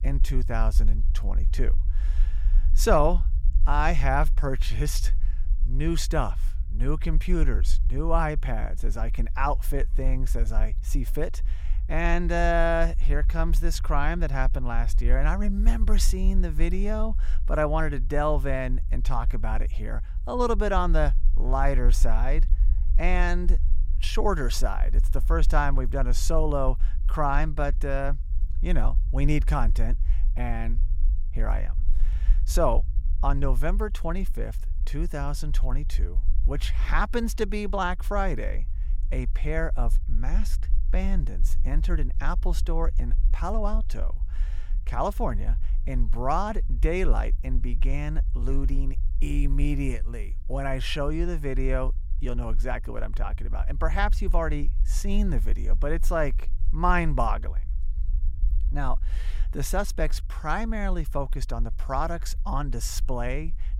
in 2022. So, I have purchased New stuff, new computers, new iPads, as I can outfit things as I see fit. And uh, here comes this crime that happened last year. And I remember seeing the video, but I wanted to delve in and talk about it here a little bit on the lighter side and shorter side. It's the first time we've done a solo crime, but uh, you know, we need content. And here I am. So on November 25th, 2022, which happens to be Black Friday, a pair of masked bandits entered an Apple store in Palo Alto, California, in broad daylight and began looting immediately. When I show you the video, you'll know exactly what I'm talking about. And perhaps you've already seen the video, but it's like mind boggling. Now, the suspects primarily focused on the products on display